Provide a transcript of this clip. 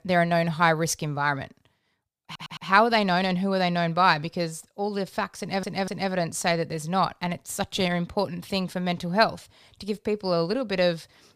they're a known high risk environment. How are they known, and who are they known by because all the facts and evidence say that there's not, and it's such an important thing for mental health to give people a little bit of